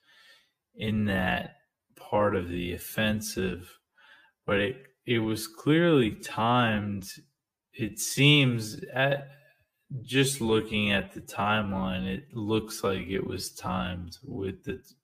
in that part of the offensive. But it, it was clearly timed, it seems. At, just looking at the timeline it looks like it was timed with the,